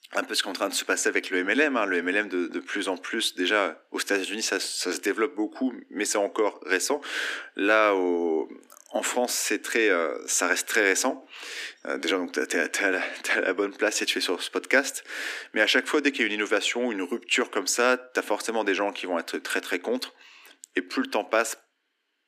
un peu ce qui est en train de se passer avec le MLM, hein. le MLM de, de plus en plus déjà aux États-Unis ça, ça se développe beaucoup mais c'est encore récent là au, en France c'est très euh, ça reste très récent euh, déjà donc t'as la, la bonne place si tu es sur ce podcast mais à chaque fois dès qu'il y a une innovation une rupture comme ça tu as forcément des gens qui vont être très très contre et plus le temps passe